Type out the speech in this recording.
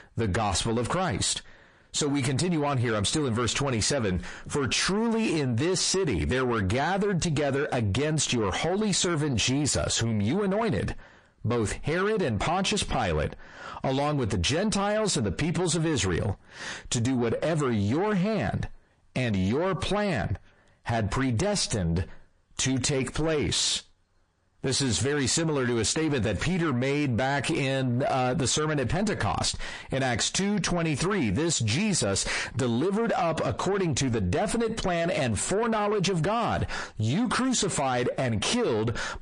the gospel of Christ. So we continue on here. I'm still in verse 27. For truly in this city there were gathered together against your holy servant Jesus, whom you anointed, both Herod and Pontius Pilate. Along with the Gentiles and the peoples of Israel, to do whatever your hand and your plan had predestined to take place. This is very similar to a statement that Peter made back in uh, the sermon at Pentecost in Acts two twenty-three. This Jesus delivered up according to the definite plan and foreknowledge of God, you crucified and killed